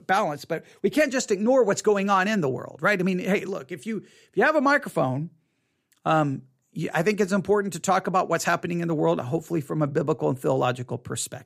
balanced, but we can't just ignore what's going on in the world, right? I mean, hey, look if you if you have a microphone, um, I think it's important to talk about what's happening in the world, hopefully from a biblical and theological